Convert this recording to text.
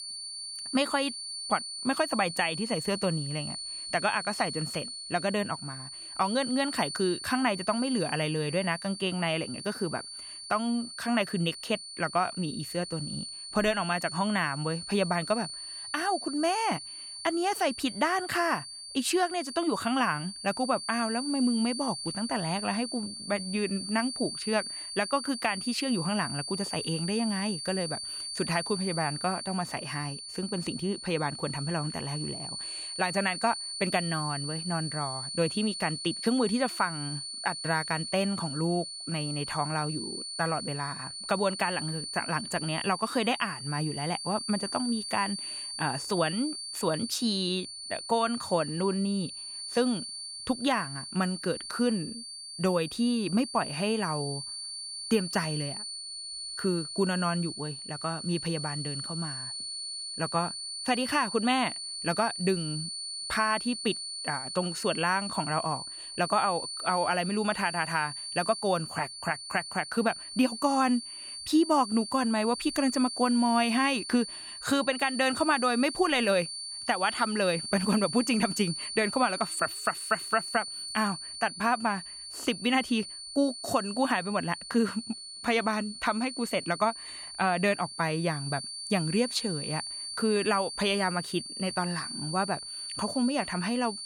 บไม่ค่อยกดไม่ค่อยสบายใจที่ใส่เสื้อตัวนี้อะไรเงี้ยแต่ก็อาก็ใส่จนเสร็จแล้วก็เดินออกมาเอาเงื่อนเงื่อนไขคือข้างในจะต้องไม่เหลืออะไรเลยด้วยนะกางเกงในอะไรเงี้ยก็คือแบบต้องข้างในคือเน็กเคทตแล้วก็มีอีเสื้อตัวนี้พอเดินออกมาจากห้องน้ำเว้ยพยาบาลก็แบบอ้าวคุณแม่อันเนี้ยใส่ผิดด้านค่ะไอเชือกเนี่ยจะต้องอยู่ข้างหลังแล้วกูแบบอ้าวแล้วทำไมมึงไม่บอกกูตั้งแต่แรกแล้วให้กูยืนนั่งผูกเชือกแล้วก็คือการที่เชือกอยู่ข้างหลังแล้วกูจะใส่เองได้ยังไงก็เลยแบบสุดท้ายคุณพยาบาลก็ต้องมาใส่ให้ซึ่งเป็นสิ่งที่พยาบาลควรทาให้ราองตั้งแต่แรกอยู่แล้วหลังจากนั้นก็เป็นการนอนเว้ยนอนรอโดยที่มีการติดเครื่องมือที่จะฟังอัตราการเต้นของลูกในในท้องเราอยู่ตลอดเวลากระบวนการหลังจากหลังจากเนี้ยเราก็เคยได้อ่านมาอยู่แล้วแหละว่ามันจะต้องมีการสวนสวนชีโกนขนนู่นนี่ซึ่งทุกอย่างอ่ะมันเกิดขึ้นโดยที่ไม่ปล่อยให้เราเตรียมใจเลยอ่ะคือกูนอนอยู่เว้ยแล้วก็มีพยาบาลเดินเข้ามาแล้วก็สวัสดีค่ะคุณแม่แล้วก็ดึงผ้าที่ปิดอ่าตรงส่วนล่างของเราออกแล้วก็เอาเอาอะไรไม่รู้มาทาทาาแล้วก็โกนแคร็กแครคกคือแบบเดี๋ยวก่อนพี่บอกหนูก่อนไหมว่าพี่กำลังจะมากนมอยให้คือคือเป็นการเดินเข้ามาโดยไม่พูดอะไเลยแต่ว่าทําเลยเป็นคนแบบพูดจริงทําจริงเดินเข้ามาแล้วก็ฟับฟับฟับฟับฟับอ้าวตัดภาพมาสิบวินาทีกู้คนกูหายไปหมดละคือพยาบาลทําให้กูเสร็จแล้วก็เดินออกไปอย่างแบบอย่างเรียบเฉยอะคือเราพยายามมาคิดในตอนหลังว่าแบบเขาคงไม่อยากทําให้เรา